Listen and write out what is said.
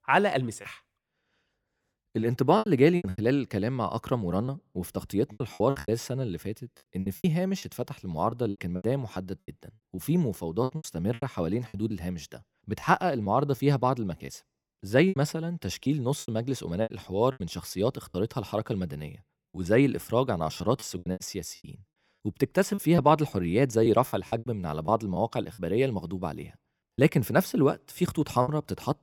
على المساحه الانطباع اللي جالي من خلال الكلام مع اكرم ورنا وفي تغطيتنا للحوار خلال السنة اللي فاتت ان في هامش اتفتح للمعارضة لكن مداه محدد جدا وفي مفاوضات مستمرة حوالين حدود الهامش ده بتحقق المعارضة فيها بعض المكاسب زي مثلا تشكيل نص مجلس امناء الحوار من شخصيات اختارتها الحركة المدنية وزي الافراج عن عشرات السجناء السياسيين وبتكتسب فيها بعض الحريات زي رفع الحجم من على بعض المواقع الاخبارية المغضوب عليها لكن في نفس الوقت في خطوط حمراء